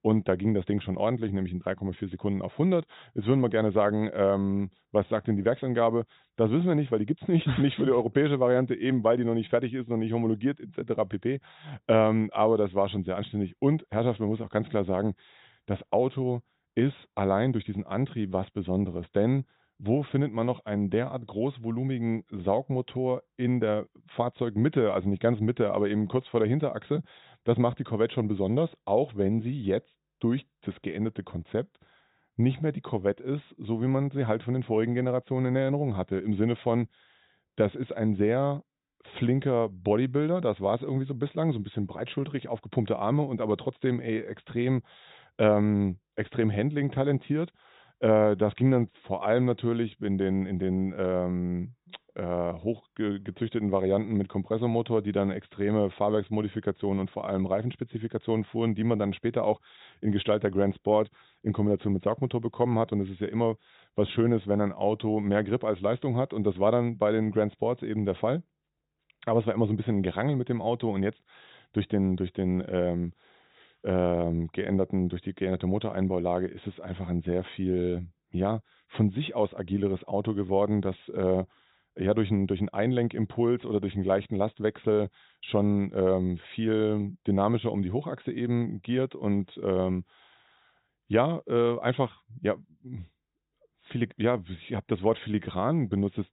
Und da ging das Ding schon ordentlich, nämlich in 3,4 Sekunden auf 100. Jetzt würden wir gerne sagen, ähm, was sagt denn die Werksangabe? Das wissen wir nicht, weil die gibt es nicht. Nicht für die europäische Variante, eben weil die noch nicht fertig ist, noch nicht homologiert, etc. pp. Ähm, aber das war schon sehr anständig. Und Herrschaft, man muss auch ganz klar sagen, das Auto ist allein durch diesen Antrieb was besonderes, denn wo findet man noch einen derart großvolumigen Saugmotor in der Fahrzeugmitte, also nicht ganz Mitte, aber eben kurz vor der Hinterachse? Das macht die Corvette schon besonders, auch wenn sie jetzt durch das geänderte Konzept nicht mehr die Corvette ist, so wie man sie halt von den vorigen Generationen in Erinnerung hatte, im Sinne von das ist ein sehr flinker Bodybuilder, das war es irgendwie so bislang, so ein bisschen breitschulterig, aufgepumpte Arme und aber trotzdem ey, extrem ähm, extrem Handling talentiert. Das ging dann vor allem natürlich in den in den ähm, äh, hochgezüchteten Varianten mit Kompressormotor, die dann extreme Fahrwerksmodifikationen und vor allem Reifenspezifikationen fuhren, die man dann später auch in Gestalt der Grand Sport in Kombination mit Saugmotor bekommen hat. Und es ist ja immer was Schönes, wenn ein Auto mehr Grip als Leistung hat. Und das war dann bei den Grand Sports eben der Fall. Aber es war immer so ein bisschen ein gerangel mit dem Auto. Und jetzt durch den durch den ähm, ähm, geänderten, durch die geänderte Motoreinbaulage ist es einfach ein sehr viel ja, von sich aus agileres Auto geworden, das äh, ja durch einen durch Einlenkimpuls oder durch einen leichten Lastwechsel schon ähm, viel dynamischer um die Hochachse eben giert und ähm, ja, äh, einfach, ja, filig- ja ich habe das Wort filigran benutzt, das,